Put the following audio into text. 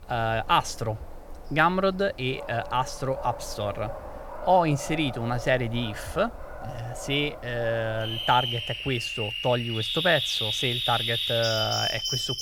uh, Astro Gamrod e uh, Astro App Store. Ho inserito una serie di if, eh, se eh, il target è questo togli questo pezzo, se il target eh, è questo